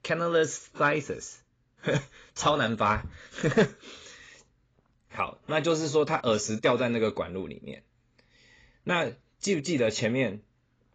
canal canalysis，呵呵超难发呵呵。好，那就是说它耳石掉在那个管路里面。那记不记得前面